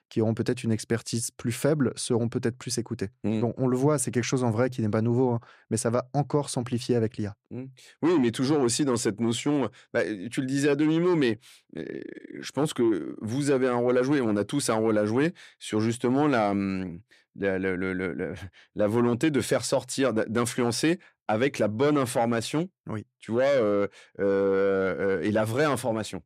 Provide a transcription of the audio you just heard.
Qui auront peut-être une expertise plus faible seront peut-être plus écoutés. Mmh. Bon, on le voit, c'est quelque chose en vrai qui n'est pas nouveau, hein, mais ça va encore s'amplifier avec l'IA. Mmh. Oui, mais toujours aussi dans cette notion, bah, tu le disais à demi-mot, mais, mais je pense que vous avez un rôle à jouer, on a tous un rôle à jouer sur justement la, la, la, la, la, la, la volonté de faire sortir, d'influencer avec la bonne information, oui. tu vois, euh, euh, euh, et la vraie information.